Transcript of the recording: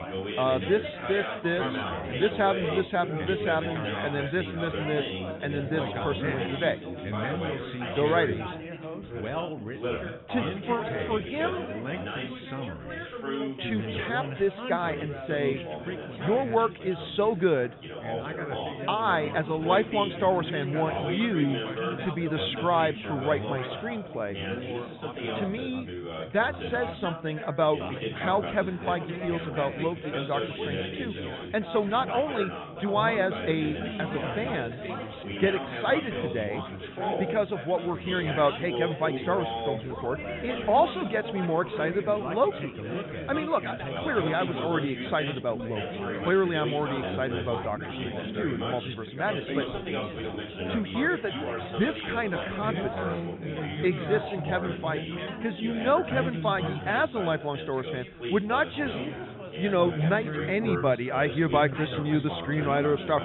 Uh, this, this, this, and this happens, and this happens, and this happens, and then this, and this, and this, and, this, and then this person wins the day. Go write it. To for for him." to tap this guy and say your work is so good i as a lifelong star wars fan want you to be the scribe to write my screenplay to me that says something about how kevin feige feels about loki and dr strange too and so not only do i as a as a fan get excited today because of what we're hearing about hey kevin feige star wars films moving forward it also gets me more excited about loki I mean, look, I, clearly I was already excited about Loki, and clearly I'm already excited about Doctor Strange too and the Multiverse of Madness. But to hear that this kind of confidence exists in Kevin Feige, because you know Kevin Feige, as a lifelong Star Wars fan, would not just, you know, knight anybody, I hereby christen you the screenwriter of Star